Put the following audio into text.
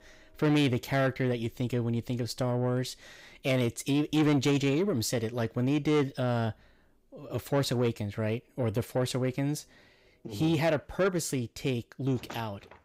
for me the character that you think of when you think of star wars and it's e- even jj abrams said it like when they did uh a force awakens right or the force awakens mm-hmm. he had to purposely take luke out